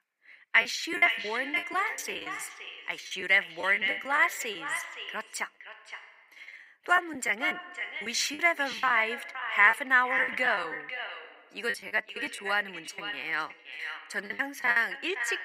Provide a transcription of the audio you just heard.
I should have worn the glasses. I should have worn the glasses. 그렇죠. 또한 문장은 We should have arrived half an hour ago. 이거 제가 되게 좋아하는 문장이에요. 저는 항상 일찍